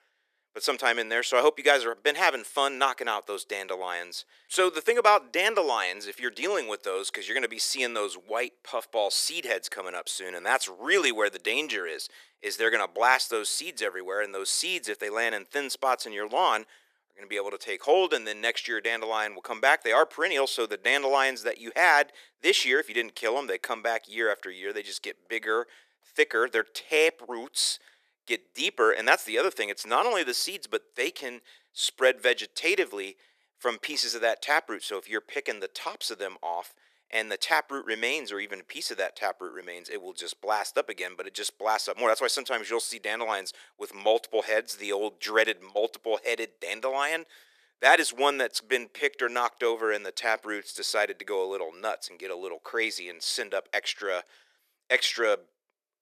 but sometime in there so i hope you guys have been having fun knocking out those dandelions so the thing about dandelions if you're dealing with those because you're going to be seeing those white puffball seed heads coming up soon and that's really where the danger is is they're going to blast those seeds everywhere and those seeds if they land in thin spots in your lawn Going to be able to take hold, and then next year, dandelion will come back. They are perennial. So, the dandelions that you had this year, if you didn't kill them, they come back year after year. They just get bigger, thicker. Their tap roots get deeper. And that's the other thing it's not only the seeds, but they can spread vegetatively from pieces of that tap root. So, if you're picking the tops of them off, and the taproot remains or even a piece of that taproot remains it will just blast up again but it just blasts up more that's why sometimes you'll see dandelions with multiple heads the old dreaded multiple headed dandelion that is one that's been picked or knocked over and the taproots decided to go a little nuts and get a little crazy and send up extra extra